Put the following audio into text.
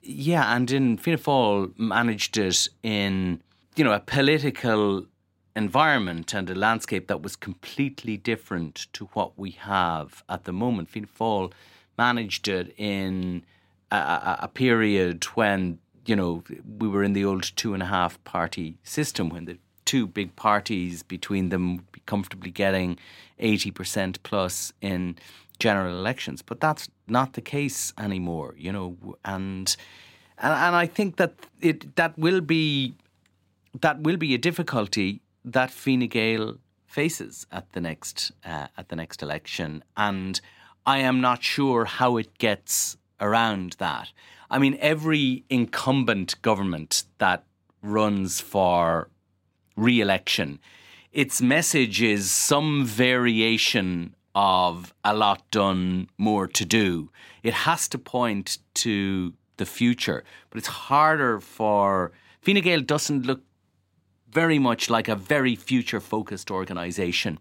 Yeah, and in, Fianna Fall managed it in, you know, a political environment and a landscape that was completely different to what we have at the moment. Fianna Fall managed it in a, a, a period when, you know, we were in the old two-and-a-half-party system, when the two big parties between them would be comfortably getting 80% plus in general elections but that's not the case anymore you know and and, and I think that it, that will be that will be a difficulty that Fine Gael faces at the next uh, at the next election and I am not sure how it gets around that I mean every incumbent government that runs for re-election its message is some variation of a lot done, more to do. It has to point to the future. But it's harder for. Fine Gael doesn't look very much like a very future focused organisation